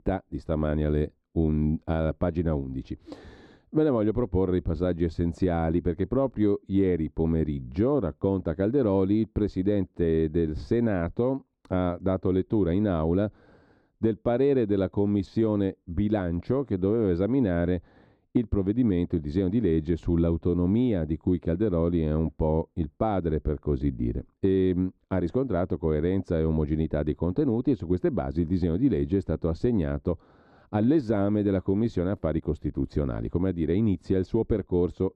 di stamani alla un... pagina 11. Ve ne voglio proporre i passaggi essenziali perché proprio ieri pomeriggio, racconta Calderoli, il Presidente del Senato ha dato lettura in aula del parere della Commissione Bilancio che doveva esaminare il provvedimento, il disegno di legge sull'autonomia di cui Calderoli è un po' il padre, per così dire. E ha riscontrato coerenza e omogeneità dei contenuti e su queste basi il disegno di legge è stato assegnato all'esame della Commissione Affari Costituzionali come a dire inizia il suo percorso